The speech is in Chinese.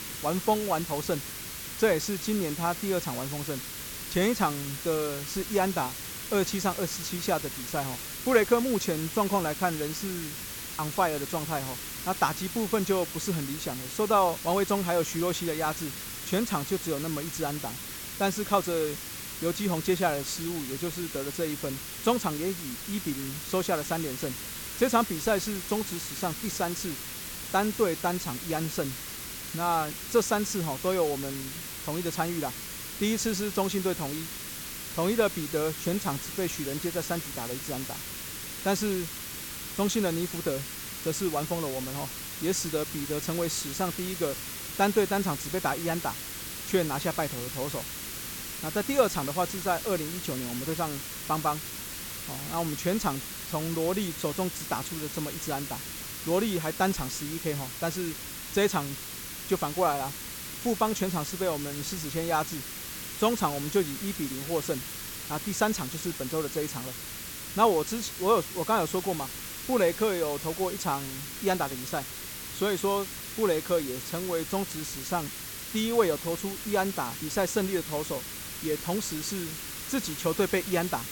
完封完投胜。这也是今年他第二场完封胜，前一场的是易安达二七上二十七下的比赛哈、哦。布雷克目前状况来看仍是 on fire 的状态哈、哦，那打击部分就不是很理想了，受到王维忠还有徐若曦的压制，全场就只有那么一支安达。但是靠着刘继宏接下来的失误，也就是得了这一分，中场也以一比零收下了三连胜。这场比赛是中职史上第三次单队单场易安胜，那这三次哈、哦、都有我们。统一的参与了，第一次是中信队统一，统一的彼得全场只被许仁杰在三局打了一支安打，但是中信的尼福德则是玩疯了我们哦，也使得彼得成为史上第一个单队单场只被打一安打却拿下败投的投手。那在第二场的话，是在二零一九年我们对上邦邦。啊、哦，那我们全场从罗力手中只打出了这么一支安打，罗力还单场十一 K 哈，但是这一场就反过来了。富邦全场是被我们狮子签压制，中场我们就以一比零获胜。那第三场就是本周的这一场了。那我之我有我刚,刚有说过嘛，布雷克有投过一场伊安打的比赛，所以说布雷克也成为中职史上第一位有投出伊安打比赛胜利的投手，也同时是自己球队被伊安打